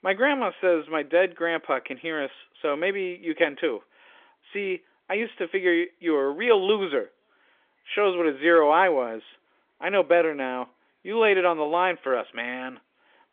My grandma says my dead grandpa can hear us, so maybe you can too. See, I used to figure you were a real loser. Shows what a zero I was. I know better now. You laid it on the line for us, man.